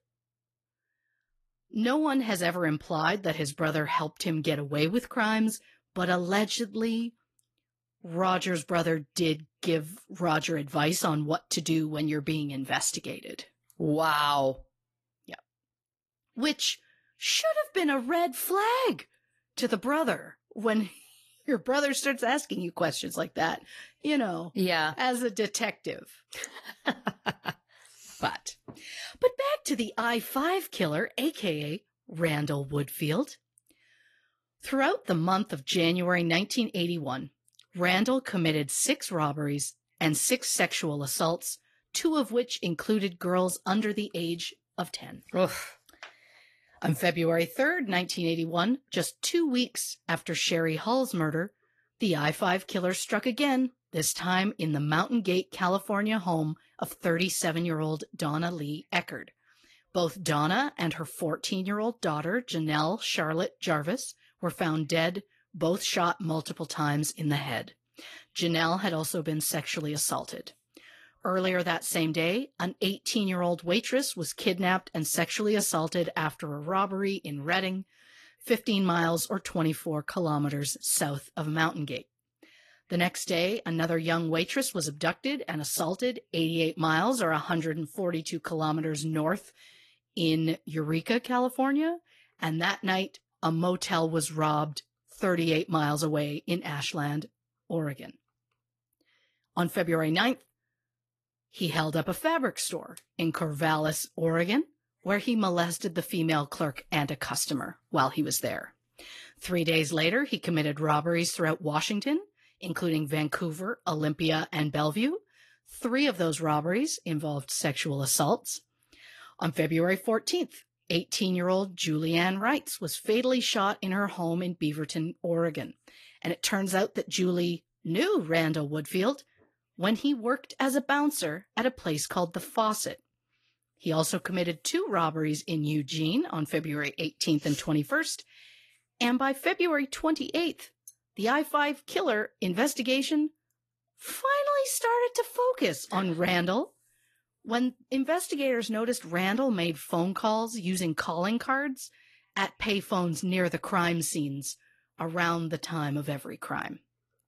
No one has ever implied that his brother helped him get away with crimes, but allegedly Roger's brother did give Roger advice on what to do when you're being investigated. Wow. Yep. Yeah. Which should have been a red flag to the brother when your brother starts asking you questions like that, you know, yeah. as a detective. But. but back to the I 5 killer, aka Randall Woodfield. Throughout the month of January 1981, Randall committed six robberies and six sexual assaults, two of which included girls under the age of 10. Ugh. On February 3rd, 1981, just two weeks after Sherry Hall's murder, the I 5 killer struck again. This time in the Mountain Gate, California home of 37 year old Donna Lee Eckerd. Both Donna and her 14 year old daughter, Janelle Charlotte Jarvis, were found dead, both shot multiple times in the head. Janelle had also been sexually assaulted. Earlier that same day, an 18 year old waitress was kidnapped and sexually assaulted after a robbery in Redding, 15 miles or 24 kilometers south of Mountain Gate. The next day, another young waitress was abducted and assaulted 88 miles or 142 kilometers north in Eureka, California. And that night, a motel was robbed 38 miles away in Ashland, Oregon. On February 9th, he held up a fabric store in Corvallis, Oregon, where he molested the female clerk and a customer while he was there. Three days later, he committed robberies throughout Washington. Including Vancouver, Olympia, and Bellevue. Three of those robberies involved sexual assaults. On February 14th, 18 year old Julianne Wrights was fatally shot in her home in Beaverton, Oregon. And it turns out that Julie knew Randall Woodfield when he worked as a bouncer at a place called The Faucet. He also committed two robberies in Eugene on February 18th and 21st. And by February 28th, the I five killer investigation finally started to focus on Randall when investigators noticed Randall made phone calls using calling cards at payphones near the crime scenes around the time of every crime.